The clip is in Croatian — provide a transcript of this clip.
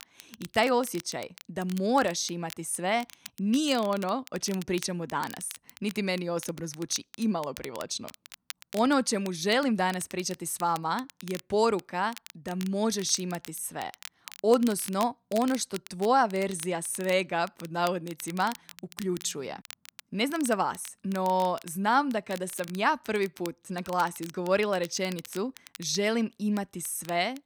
I taj osjećaj da moraš imati sve nije ono o čemu pričamo danas, niti meni osobno zvuči imalo privlačno. Ono o čemu želim danas pričati s vama je poruka da možeš imati sve, odnosno ono što tvoja verzija svega, pod navodnicima, uključuje. Ne znam za vas, no znam da kada sam ja prvi put na glasi izgovorila rečenicu želim imati sve,